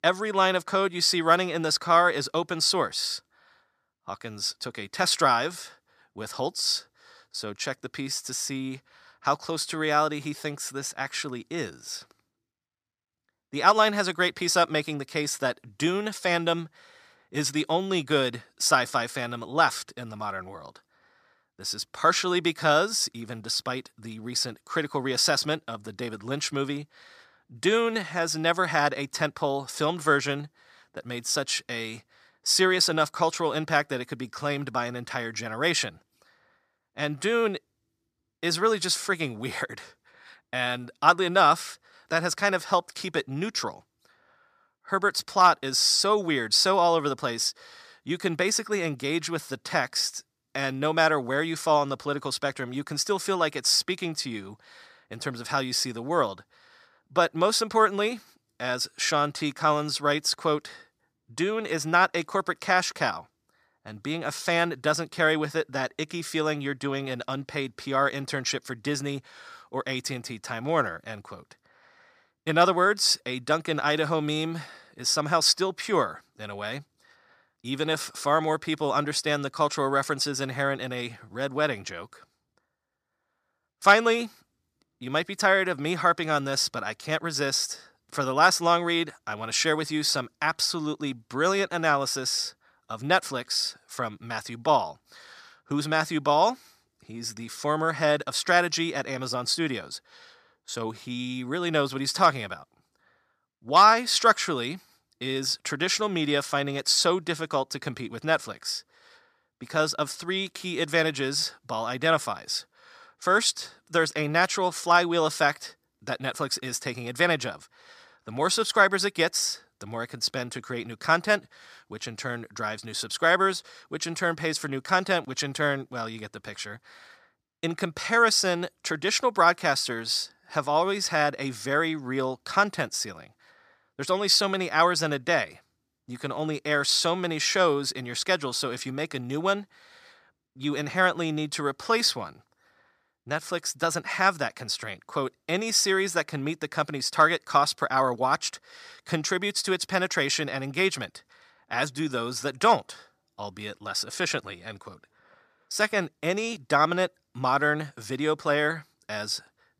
Every line of code you see running in this car is open source. Hawkins took a test drive with Holtz, so check the piece to see how close to reality he thinks this actually is. The outline has a great piece up making the case that Dune fandom. Is the only good sci fi fandom left in the modern world. This is partially because, even despite the recent critical reassessment of the David Lynch movie, Dune has never had a tentpole filmed version that made such a serious enough cultural impact that it could be claimed by an entire generation. And Dune is really just freaking weird. And oddly enough, that has kind of helped keep it neutral herbert's plot is so weird so all over the place you can basically engage with the text and no matter where you fall on the political spectrum you can still feel like it's speaking to you in terms of how you see the world but most importantly as sean t collins writes quote dune is not a corporate cash cow and being a fan doesn't carry with it that icky feeling you're doing an unpaid pr internship for disney or at&t time warner end quote in other words, a Duncan, Idaho meme is somehow still pure in a way, even if far more people understand the cultural references inherent in a red wedding joke. Finally, you might be tired of me harping on this, but I can't resist. For the last long read, I want to share with you some absolutely brilliant analysis of Netflix from Matthew Ball. Who's Matthew Ball? He's the former head of strategy at Amazon Studios. So he really knows what he's talking about. Why, structurally, is traditional media finding it so difficult to compete with Netflix? Because of three key advantages Ball identifies. First, there's a natural flywheel effect that Netflix is taking advantage of. The more subscribers it gets, the more it can spend to create new content, which in turn drives new subscribers, which in turn pays for new content, which in turn, well, you get the picture. In comparison, traditional broadcasters. Have always had a very real content ceiling. There's only so many hours in a day. You can only air so many shows in your schedule, so if you make a new one, you inherently need to replace one. Netflix doesn't have that constraint. Quote, any series that can meet the company's target cost per hour watched contributes to its penetration and engagement, as do those that don't, albeit less efficiently, end quote. Second, any dominant modern video player, as